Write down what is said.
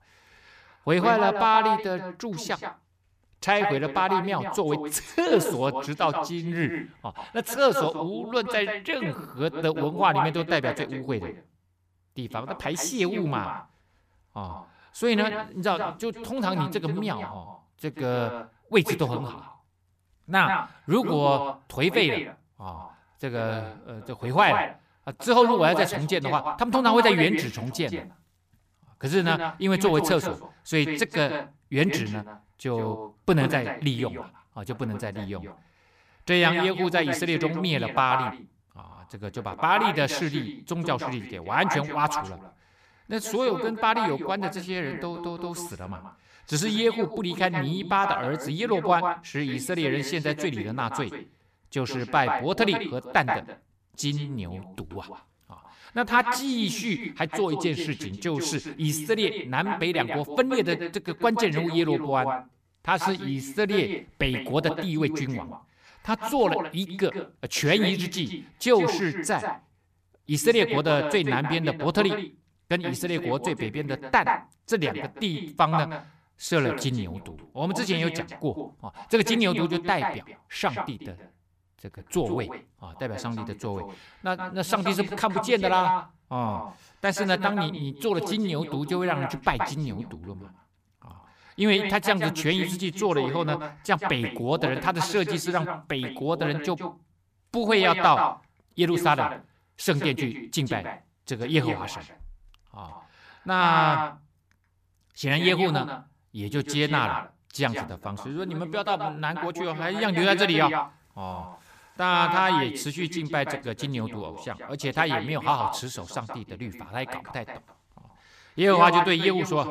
，毁坏了巴利的柱像，拆毁了巴利庙作为厕所，直到今日。哦，那厕所无论在任何的文化里面，都代表最污秽的地方，那排泄物嘛。啊、哦，所以呢，你知道，就通常你这个庙哈、哦，这个位置都很好。那如果颓废了啊，这个呃，这毁坏了啊，之后如果要再重建的话，他们通常会在原址重建呢、啊。可是呢，因为作为厕所，所以这个原址呢就不能再利用了啊，就不能再利用了。这样耶稣在以色列中灭了巴利啊，这个就把巴利的势力、宗教势力给完全挖除了。那所有跟巴黎有关的这些人都都都,都死了嘛？只是耶户不离开尼巴的儿子耶罗波安，使以色列人陷在最罪里的那罪，就是拜伯特利和蛋的金牛犊啊啊！那他继续还做一件事情，就是以色列南北两国分裂的这个关键人物耶罗波安，他是以色列北国的第一位君王，他做了一个权宜之计，就是在以色列国的最南边的伯特利，跟以色列国最北边的蛋这两个地方呢。设了金牛犊，我们之前有讲过啊、哦，这个金牛犊就代表上帝的这个座位啊、哦，代表上帝的座位。那那上帝是看不见的啦啊、哦，但是呢，当你你做了金牛犊，就会让人去拜金牛犊了嘛啊、哦，因为他这样子权宜之计做了以后呢，这样北国的人他的设计是让北国的人就不会要到耶路撒冷圣殿,殿去敬拜这个耶和华神啊、哦，那显然耶和呢。也就接纳了这样子的方式，如果你们不要到南国去哦，还一样留在这里哦。哦，那他也持续敬拜这个金牛犊偶像，而且他也没有好好持守上帝的律法，他也搞不太懂啊、哦。耶和华就对耶户说